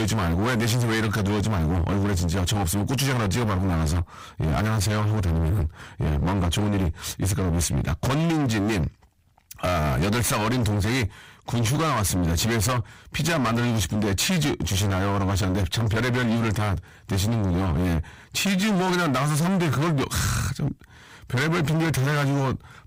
말고, 왜내 신세 왜 이렇게 누워있지 말고, 얼굴에 진짜 정 없으면 고추장 라도 찍어 바르고 나가서, 예, 안녕하세요 하고 다니면 예, 뭔가 좋은 일이 있을 거라고 믿습니다. 권민지님, 아, 여덟살 어린 동생이 군 휴가 나왔습니다. 집에서 피자 만들어주고 싶은데, 치즈 주시나요? 라고 하셨는데, 참, 별의별 이유를 다되시는군요 예, 치즈 뭐 그냥 나가서 사면 돼, 그걸, 좀, 별의별 핑계를 다내가지고